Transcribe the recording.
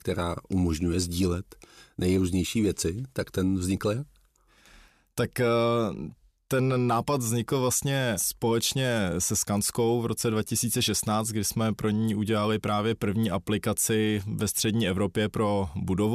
umožňuje sdílet nejrůznější věci, tak ten vznikl je? Tak ten nápad vznikl vlastně společně se Skanskou v roce 2016, kdy jsme pro ní udělali právě první aplikaci ve střední Evropě pro